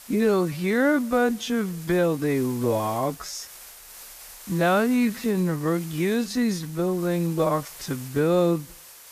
you know here are a bunch of building blocks now you can use these building blocks to build